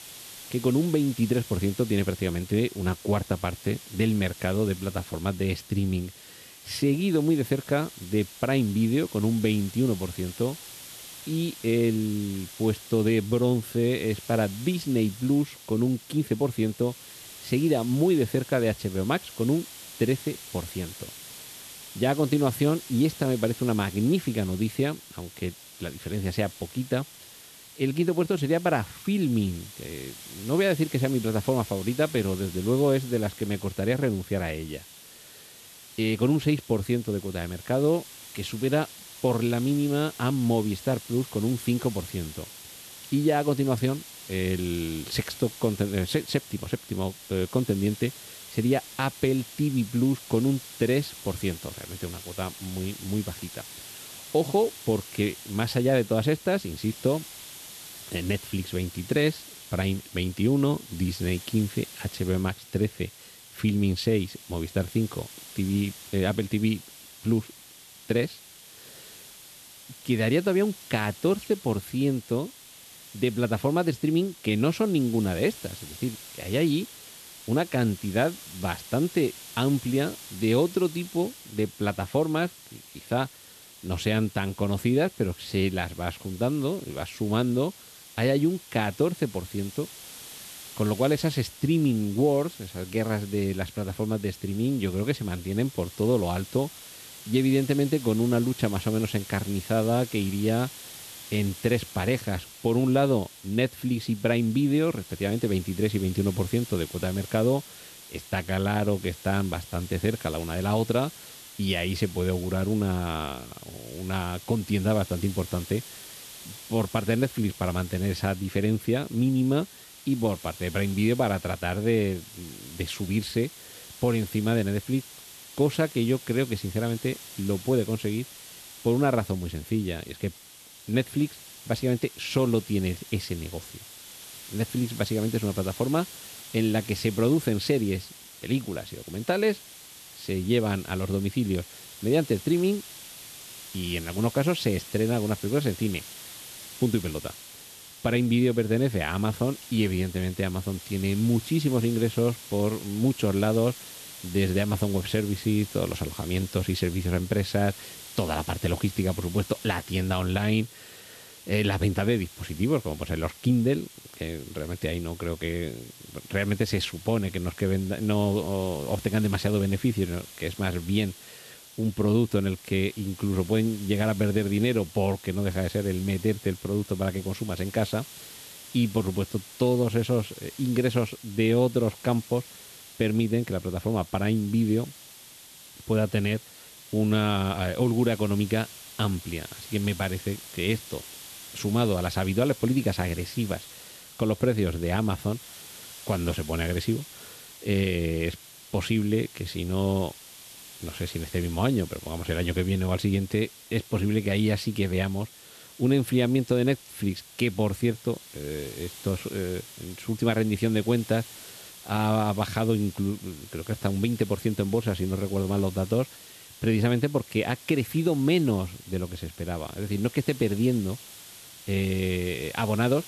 que con un 23% tiene prácticamente una cuarta parte del mercado de plataformas de streaming. Seguido muy de cerca de Prime Video, con un 21%. Y el puesto de bronce es para Disney Plus con un 15%, seguida muy de cerca de HBO Max con un 13%. Ya a continuación, y esta me parece una magnífica noticia, aunque la diferencia sea poquita, el quinto puesto sería para Filming. Que no voy a decir que sea mi plataforma favorita, pero desde luego es de las que me costaría renunciar a ella. Eh, con un 6% de cuota de mercado que supera por la mínima a Movistar Plus con un 5% y ya a continuación el, sexto, el séptimo, séptimo eh, contendiente sería Apple TV Plus con un 3% realmente una cuota muy, muy bajita, ojo porque más allá de todas estas, insisto Netflix 23 Prime 21 Disney 15, HBO Max 13 Filming 6, Movistar 5 TV, eh, Apple TV Plus 3 Quedaría todavía un 14% de plataformas de streaming que no son ninguna de estas, es decir, que hay allí una cantidad bastante amplia de otro tipo de plataformas que quizá no sean tan conocidas, pero se las vas juntando y vas sumando, ahí hay un 14%. Con lo cual esas streaming wars, esas guerras de las plataformas de streaming, yo creo que se mantienen por todo lo alto y evidentemente con una lucha más o menos encarnizada que iría en tres parejas. Por un lado, Netflix y Prime Video, respectivamente 23 y 21% de cuota de mercado, está claro que están bastante cerca la una de la otra y ahí se puede augurar una, una contienda bastante importante por parte de Netflix para mantener esa diferencia mínima y por parte de Prime Video para tratar de, de subirse por encima de Netflix, cosa que yo creo que sinceramente lo puede conseguir por una razón muy sencilla, y es que Netflix básicamente solo tiene ese negocio. Netflix básicamente es una plataforma en la que se producen series, películas y documentales, se llevan a los domicilios mediante streaming y en algunos casos se estrenan algunas películas en cine. Punto y pelota. Para InVideo pertenece a Amazon y evidentemente Amazon tiene muchísimos ingresos por muchos lados, desde Amazon Web Services, todos los alojamientos y servicios a empresas, toda la parte logística, por supuesto, la tienda online, eh, la venta de dispositivos, como por pues, ejemplo los Kindle, que realmente ahí no creo que realmente se supone que no, es que venda, no obtengan demasiado beneficio, ¿no? que es más bien... Un producto en el que incluso pueden llegar a perder dinero porque no deja de ser el meterte el producto para que consumas en casa. Y por supuesto, todos esos ingresos de otros campos permiten que la plataforma para Video pueda tener una holgura económica amplia. Así que me parece que esto, sumado a las habituales políticas agresivas con los precios de Amazon, cuando se pone agresivo, eh, es posible que si no. No sé si en este mismo año, pero pongamos el año que viene o al siguiente, es posible que ahí así que veamos un enfriamiento de Netflix que, por cierto, eh, estos, eh, en su última rendición de cuentas, ha bajado inclu- creo que hasta un 20% en bolsa, si no recuerdo mal los datos, precisamente porque ha crecido menos de lo que se esperaba. Es decir, no es que esté perdiendo eh, abonados,